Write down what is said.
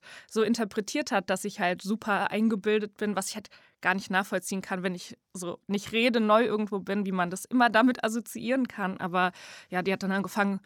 so interpretiert hat, dass ich halt super eingebildet bin, was ich halt gar nicht nachvollziehen kann, wenn ich so nicht rede, neu irgendwo bin, wie man das immer damit assoziieren kann. Aber ja, die hat dann angefangen,